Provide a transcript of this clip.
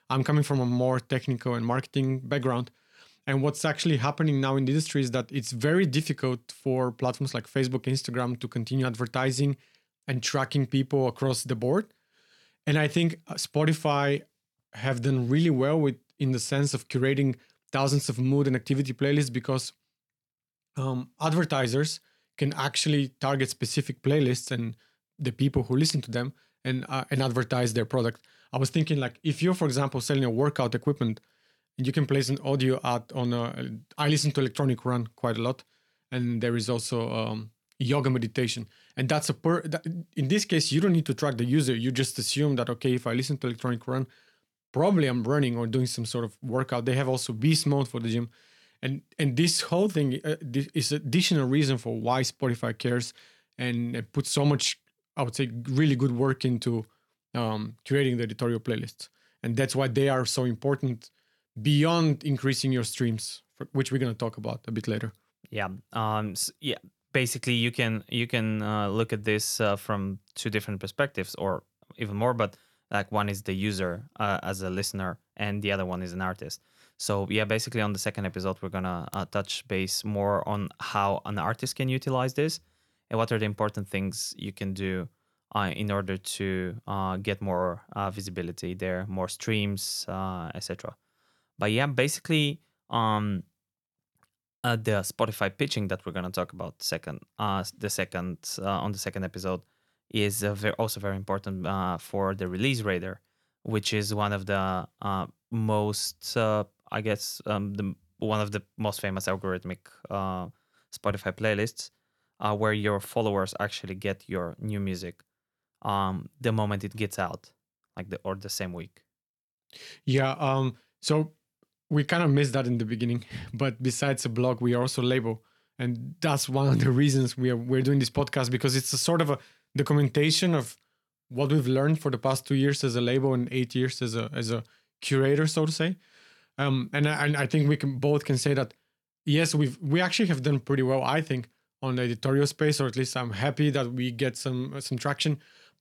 I'm coming from a more technical and marketing background. And what's actually happening now in the industry is that it's very difficult for platforms like Facebook, Instagram to continue advertising and tracking people across the board. And I think Spotify have done really well with, in the sense of curating thousands of mood and activity playlists because um, advertisers can actually target specific playlists and the people who listen to them and, uh, and advertise their product. I was thinking, like, if you're, for example, selling a workout equipment, you can place an audio ad on. A, I listen to electronic run quite a lot, and there is also um, yoga meditation. And that's a per. That, in this case, you don't need to track the user. You just assume that okay, if I listen to electronic run, probably I'm running or doing some sort of workout. They have also beast mode for the gym, and and this whole thing is additional reason for why Spotify cares and put so much, I would say, really good work into um, creating the editorial playlists, and that's why they are so important. Beyond increasing your streams, which we're gonna talk about a bit later. Yeah. Um, so yeah. Basically, you can you can uh, look at this uh, from two different perspectives, or even more. But like one is the user uh, as a listener, and the other one is an artist. So yeah, basically, on the second episode, we're gonna uh, touch base more on how an artist can utilize this and what are the important things you can do uh, in order to uh, get more uh, visibility there, more streams, uh, etc. But yeah, basically, um, uh, the Spotify pitching that we're gonna talk about second, uh, the second uh, on the second episode, is uh, very, also very important uh, for the Release Radar, which is one of the uh, most, uh, I guess, um, the one of the most famous algorithmic uh, Spotify playlists, uh, where your followers actually get your new music um, the moment it gets out, like the or the same week. Yeah, um, so. We kind of missed that in the beginning, but besides a blog, we are also label. And that's one of the reasons we are, we're doing this podcast because it's a sort of a documentation of what we've learned for the past two years as a label and eight years as a, as a curator, so to say, um, and I, and I think we can both can say that, yes, we've, we actually have done pretty well, I think on the editorial space, or at least I'm happy that we get some, some traction,